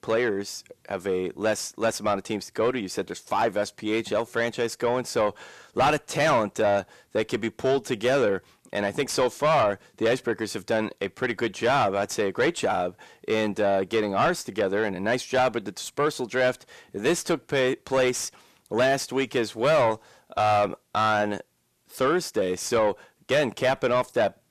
players have a less less amount of teams to go to. You said there's five SPHL franchise going, so a lot of talent uh, that could be pulled together. And I think so far the Icebreakers have done a pretty good job. I'd say a great job in uh, getting ours together, and a nice job with the dispersal draft. This took pay- place last week as well um, on Thursday. So. Again, capping off that